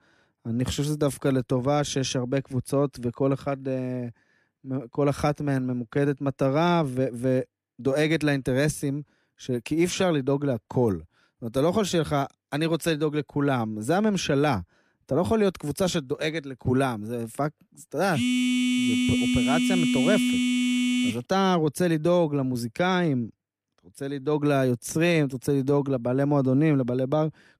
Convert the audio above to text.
אני חושב שזה דווקא לטובה שיש הרבה קבוצות וכל אחד, כל אחת מהן ממוקדת מטרה ו, ודואגת לאינטרסים, ש... כי אי אפשר לדאוג לכל. אתה לא יכול שיהיה לך, אני רוצה לדאוג לכולם, זה הממשלה. אתה לא יכול להיות קבוצה שדואגת לכולם, זה פאקס, אתה יודע, זה אופרציה מטורפת. אז אתה רוצה לדאוג למוזיקאים. אתה רוצה לדאוג ליוצרים, אתה רוצה לדאוג לבעלי מועדונים, לבעלי בר,